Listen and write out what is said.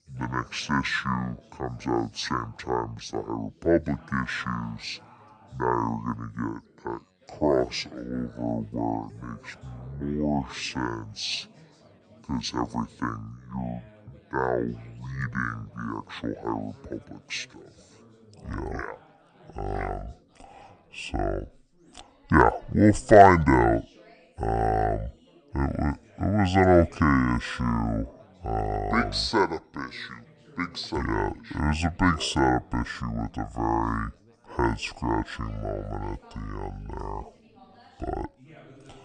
The next issue comes out same time as the High Republic issues. Now you're going to get that crossover where it makes more sense because everything you're now reading the actual high republic stuff yeah yeah, um, yeah. so yeah we'll find out um, it, w- it was an okay issue um, big setup issue big setup yeah, issue it was a big so. setup issue with a very head scratching moment at the end there but